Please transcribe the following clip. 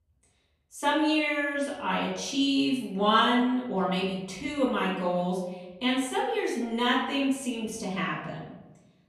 Some years I achieve one or maybe two of my goals, and some years nothing seems to happen.